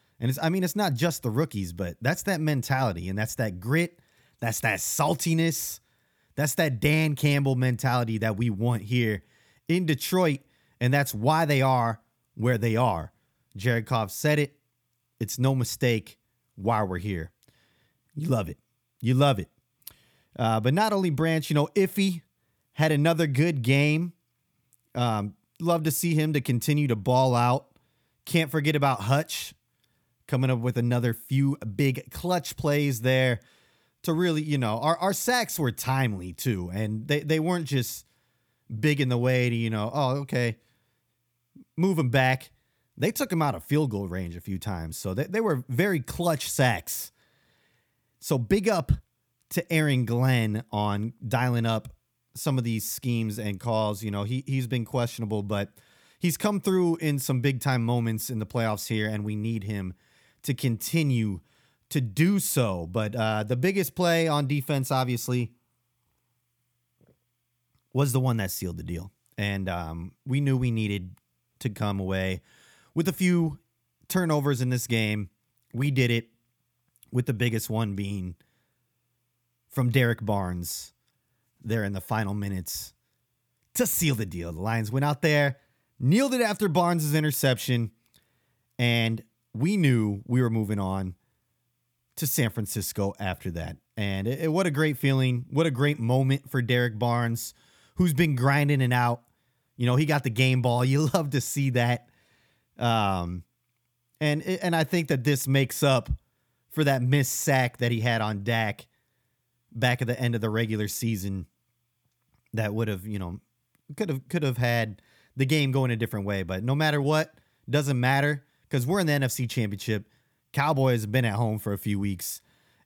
And it's, I mean, it's not just the rookies, but that's that mentality. And that's that grit, that's that saltiness. That's that Dan Campbell mentality that we want here in Detroit. And that's why they are where they are. Jared Koff said it. It's no mistake why we're here. You love it. You love it. Uh, but not only Branch, you know, Iffy had another good game. Um Love to see him to continue to ball out. Can't forget about Hutch coming up with another few big clutch plays there to really, you know, our, our sacks were timely too. And they, they weren't just big in the way to, you know, oh, okay, move him back. They took him out of field goal range a few times. So they, they were very clutch sacks. So big up to Aaron Glenn on dialing up. Some of these schemes and calls, you know, he he's been questionable, but he's come through in some big time moments in the playoffs here, and we need him to continue to do so. But uh, the biggest play on defense, obviously, was the one that sealed the deal, and um, we knew we needed to come away with a few turnovers in this game. We did it, with the biggest one being from Derek Barnes. There in the final minutes to seal the deal. The Lions went out there, kneeled it after Barnes's interception, and we knew we were moving on to San Francisco after that. And it, it, what a great feeling. What a great moment for Derek Barnes, who's been grinding and out. You know, he got the game ball. You love to see that. Um, and, it, and I think that this makes up for that missed sack that he had on Dak. Back at the end of the regular season, that would have you know could have could have had the game going a different way. But no matter what, doesn't matter because we're in the NFC Championship. Cowboys have been at home for a few weeks,